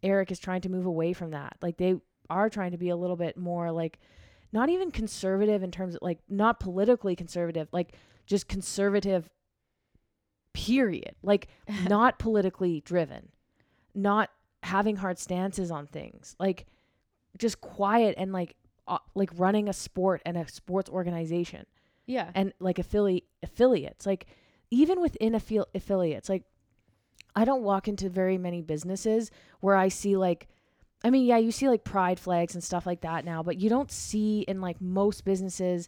eric is trying to move away from that like they are trying to be a little bit more like not even conservative in terms of like not politically conservative like just conservative period like not politically driven not having hard stances on things like just quiet and like uh, like running a sport and a sports organization yeah and like affiliate affiliates like even within affiliate affiliates like I don't walk into very many businesses where I see, like, I mean, yeah, you see like pride flags and stuff like that now, but you don't see in like most businesses,